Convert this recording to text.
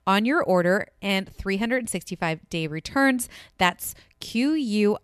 on your order and 365 day returns. That's Q U